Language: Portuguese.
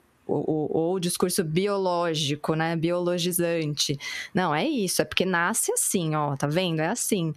ou o, o discurso biológico, né? Biologizante. Não, é isso, é porque nasce assim, ó, tá vendo? É assim.